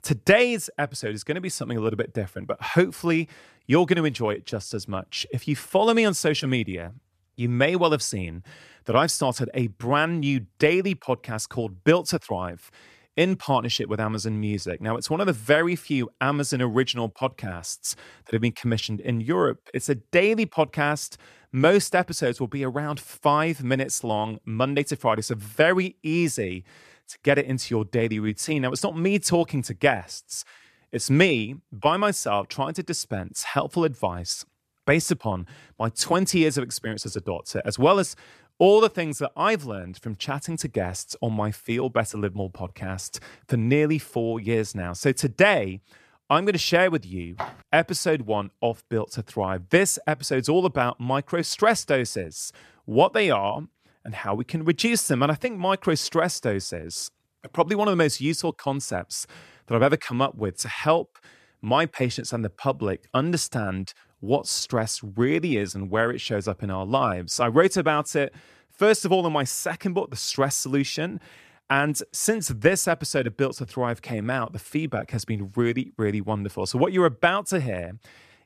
today's episode is going to be something a little bit different, but hopefully you're going to enjoy it just as much. if you follow me on social media, you may well have seen that i've started a brand new daily podcast called built to thrive. In partnership with Amazon Music. Now, it's one of the very few Amazon original podcasts that have been commissioned in Europe. It's a daily podcast. Most episodes will be around five minutes long, Monday to Friday. So, very easy to get it into your daily routine. Now, it's not me talking to guests, it's me by myself trying to dispense helpful advice based upon my 20 years of experience as a doctor, as well as all the things that I've learned from chatting to guests on my Feel Better Live More podcast for nearly four years now. So, today I'm going to share with you episode one of Built to Thrive. This episode's all about micro stress doses, what they are, and how we can reduce them. And I think micro stress doses are probably one of the most useful concepts that I've ever come up with to help my patients and the public understand. What stress really is and where it shows up in our lives. I wrote about it, first of all, in my second book, The Stress Solution. And since this episode of Built to Thrive came out, the feedback has been really, really wonderful. So, what you're about to hear